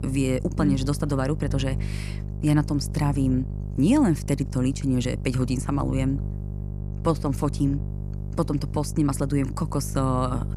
vie úplne, že dostať do varu, pretože ja na tom stravím nie len vtedy to líčenie, že 5 hodín sa malujem, potom fotím, potom to postním a sledujem kokos